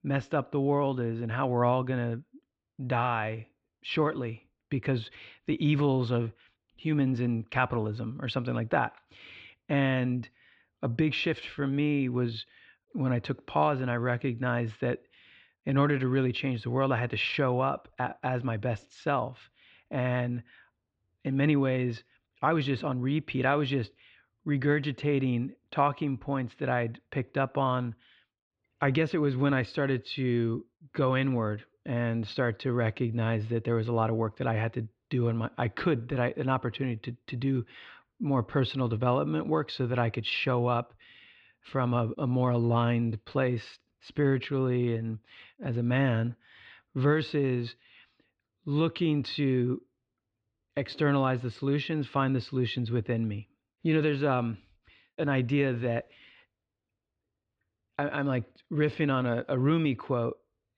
messed up the world is and how we're all going to die shortly because the evils of humans and capitalism or something like that. And a big shift for me was when i took pause and i recognized that in order to really change the world i had to show up a, as my best self and in many ways i was just on repeat i was just regurgitating talking points that i'd picked up on i guess it was when i started to go inward and start to recognize that there was a lot of work that i had to do and my i could that i an opportunity to, to do more personal development work so that I could show up from a, a more aligned place spiritually and as a man versus looking to externalize the solutions, find the solutions within me. You know, there's um, an idea that I, I'm like riffing on a, a Rumi quote,